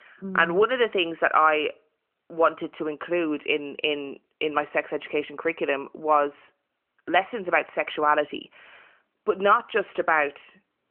And one of the things that I wanted to include in, in, in my sex education curriculum was lessons about sexuality but not just about